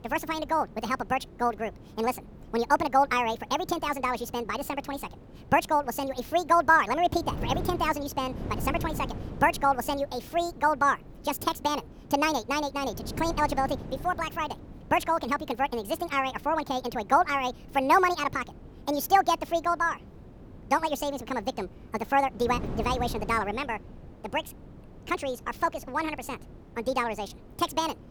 Diversify into gold with the help of Birch Gold Group. And listen when you open a gold IRA for every $10,000 you spend by December 22nd, Birch Gold will send you a free gold bar. Let me repeat that. For every 10,000 you spend by December 22nd, Birch Gold will send you a free gold bar. Just text Bannon to 989898 to ch- claim eligibility before Black Friday. Birch Gold can help you convert an existing IRA or 401k into a gold IRA for no money out of pocket, and you still get the free gold bar. Don't let your savings become a victim of the further de- devaluation of the dollar. Remember, the BRICS countries are focused 100% on de dollarization. Text Bannon to